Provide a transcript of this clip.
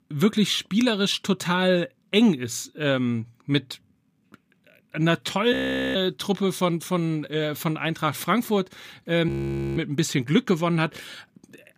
wirklich spielerisch total eng ist ähm, mit einer tollen äh, Truppe von von äh, von Eintracht Frankfurt, ähm, mit ein bisschen Glück gewonnen hat.